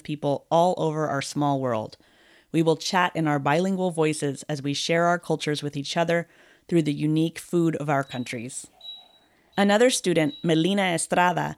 people all over our small world. We will chat in our bilingual voices as we share our cultures with each other. Through the unique food of our countries. Another student, Melina Estrada,